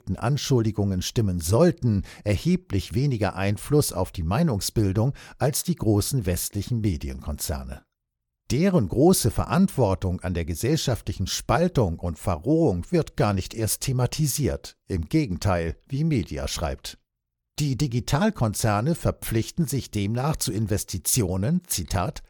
Anschuldigungen stimmen sollten, erheblich weniger Einfluss auf die Meinungsbildung als die großen westlichen Medienkonzerne. Deren große Verantwortung an der gesellschaftlichen Spaltung und Verrohung wird gar nicht erst thematisiert, im Gegenteil, wie Media schreibt. Die Digitalkonzerne verpflichten sich demnach zu Investitionen, Zitat,